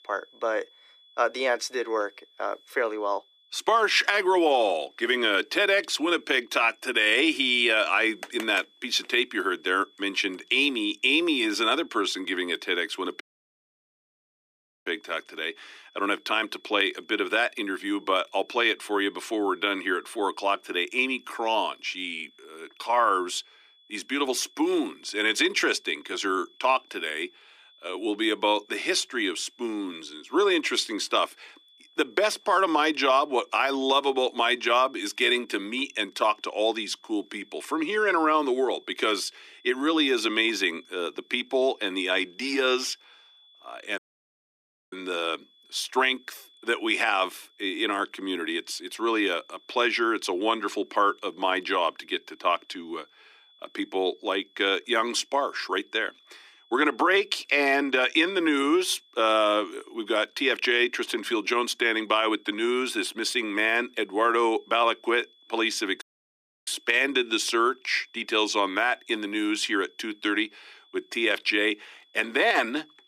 part. But uh, the ants did work uh, fairly well. Sparsh Agrawal giving a TEDx Winnipeg talk today. He, uh, I, in that piece of tape you heard there, mentioned Amy. Amy is another person giving a TEDx Winnipeg talk today. I don't have time to play a bit of that interview, but I'll play it for you before we're done here at four o'clock today. Amy Kran, she uh, carves these beautiful spoons, and it's interesting because her talk today uh, will be about the history of spoons. And it's really interesting stuff. The best part of my job what I love about my job is getting to meet and talk to all these cool people from here and around the world because it really is amazing uh, the people and the ideas uh, and the strength that we have in our community it's it's really a, a pleasure it's a wonderful part of my job to get to talk to uh, people like uh, Young Sparsh right there we're going to break and uh, in the news uh, we've got t.f.j tristan field jones standing by with the news this missing man eduardo Balaquit, police have expanded the search details on that in the news here at 2.30 with t.f.j and then